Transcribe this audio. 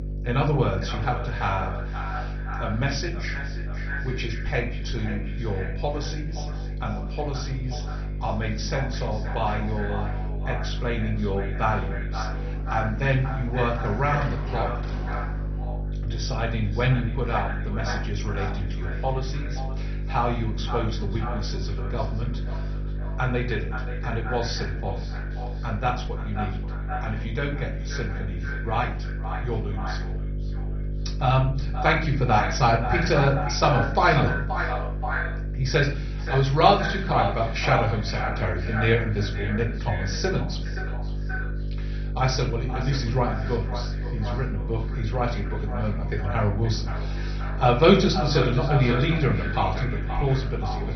In other words, you have to have a message which is pegged to your policies and the policies are made sense of by your explaining your values and then you work around the clock deciding when you put out the messages relating to your policies how you expose the weaknesses of a government and they did it and it was symphonic and that's what you need and if you don't get the symphony right you'll lose um, thank you for that side peter summer finally he says i was rather too kind about the shadow home secretary the near invisible nick thomas simmons i said well he, at least he's writing books he's written a book he's writing a book at the moment i think on harold wilson uh, voters consider not only a leader in a party but the plausibility of a